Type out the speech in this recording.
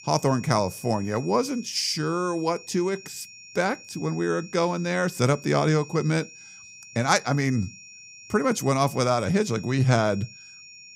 Hawthorne, California. Wasn't sure what to expect when we were going there. Set up the audio equipment, and I, I mean pretty much went off without a hitch. Like we had